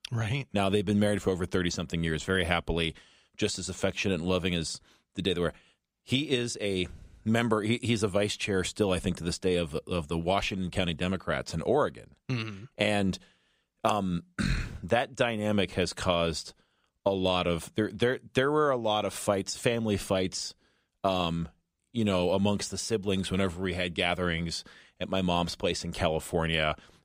Right now, they've been married for over thirty something years, very happily, just as affectionate and loving as the day they were. He is a member he, he's a vice chair still i think to this day of of the washington county democrats in oregon mm-hmm. and um that dynamic has caused a lot of there there there were a lot of fights family fights um you know amongst the siblings whenever we had gatherings at my mom's place in california